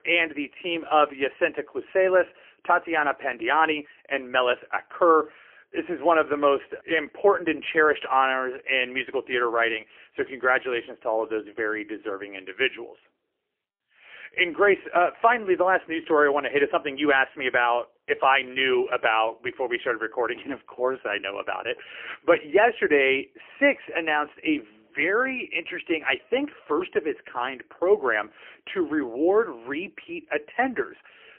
and the team of Jacinta Cluselis, Tatiana Pandiani, and Melis Akur. This is one of the most important and cherished honors in musical theater writing. So, congratulations to all of those very deserving individuals. In Grace, uh, finally, the last news story I want to hit is something you asked me about if i knew about before we started recording and of course i know about it but yesterday six announced a very interesting i think first of its kind program to reward repeat attenders